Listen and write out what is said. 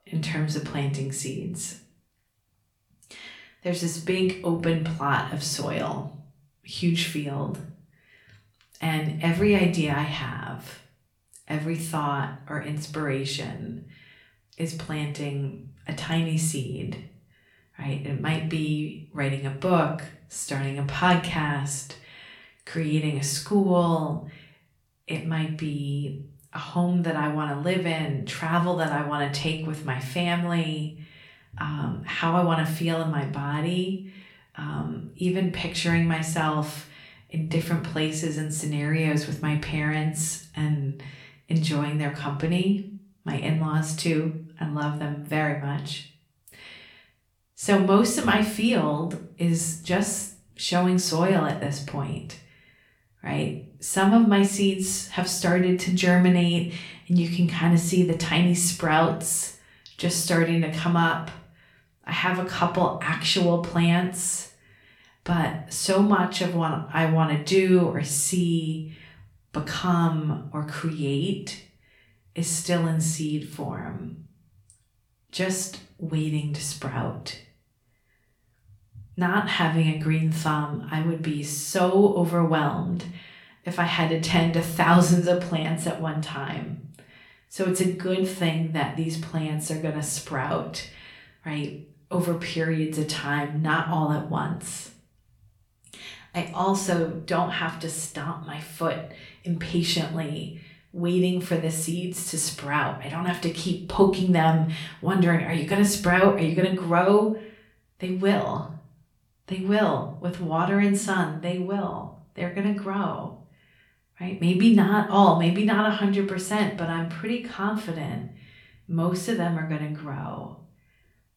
in terms of planting seeds. There's this big open plot of soil, huge field. And every idea I have, every thought or inspiration is planting a tiny seed, right? It might be writing a book, starting a podcast, creating a school. It might be a home that I want to live in, travel that I want to take with my family. Um, how I want to feel in my body, um, even picturing myself in different places and scenarios with my parents and enjoying their company. My in laws, too, I love them very much. So, most of my field is just showing soil at this point, right? Some of my seeds have started to germinate, and you can kind of see the tiny sprouts just starting to come up. I have a couple actual plants, but so much of what I want to do or see, become, or create is still in seed form, just waiting to sprout. Not having a green thumb, I would be so overwhelmed if I had to tend to thousands of plants at one time. So it's a good thing that these plants are going to sprout, right? over periods of time not all at once i also don't have to stomp my foot impatiently waiting for the seeds to sprout i don't have to keep poking them wondering are you gonna sprout are you gonna grow they will they will with water and sun they will they're gonna grow right maybe not all maybe not a hundred percent but i'm pretty confident most of them are gonna grow